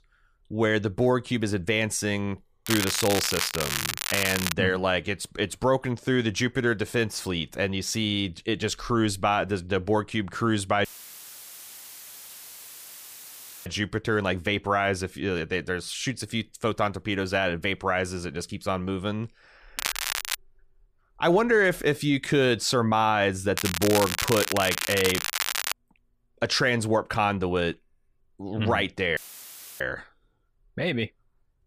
where the Borg Cube is advancing through the soul system, and they're mm-hmm. like, it's it's broken through the Jupiter defense fleet, and you see it just cruise by the, the Borg Cube cruise by Jupiter and like vaporize if there's shoots a few photon torpedoes at it, vaporizes, it just keeps on moving. I wonder if if you could surmise that the Borg put like a a transwarp conduit right there maybe